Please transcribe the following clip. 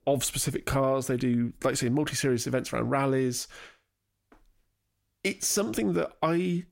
of specific cars they do like I say multi series events around rallies it's something that i